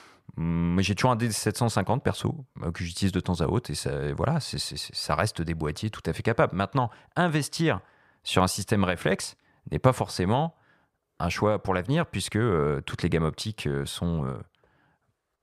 Mais j'ai toujours un D750 perso, que j'utilise de temps à autre. Et ça, voilà, c'est, c'est, ça reste des boîtiers tout à fait capables. Maintenant, investir sur un système réflexe n'est pas forcément un choix pour l'avenir, puisque euh, toutes les gammes optiques ne sont euh,